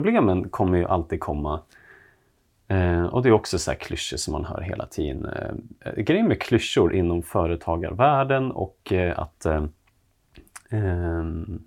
kommer ju alltid komma. Eh, och det är också så här klyschor som man hör hela tiden. Eh, Grejen med klyschor inom företagarvärlden och eh, att eh,